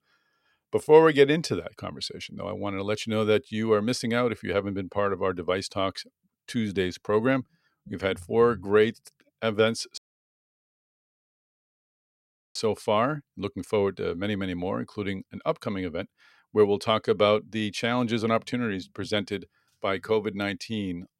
Before we get into that conversation, though, I wanted to let you know that you are missing out if you haven't been part of our Device Talks Tuesday's program. We've had four great events so far. Looking forward to many, many more, including an upcoming event where we'll talk about the challenges and opportunities presented by COVID 19